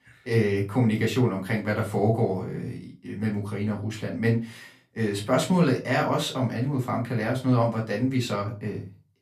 kommunikation omkring, hvad der foregår øh, mellem Ukraine og Rusland. Men spørgsmålet er også, om animal Farm kan lære os noget om, hvordan vi så